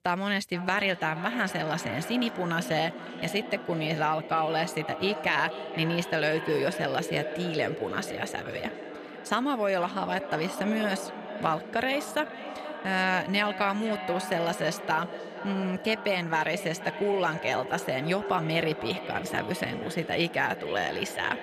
monesti väriltään vähän sellaiseen sinipunaseen ja sitten kun niillä alkaa olla sitä ikää, niin niistä löytyy jo sellaisia tiilenpunaisia sävyjä. Sama voi olla havaittavissa myös valkkareissa. Ne alkaa muuttua sellaisesta kepeenvärisestä kullankeltaiseen, jopa meripihkan sävyseen, kun sitä ikää tulee lisää.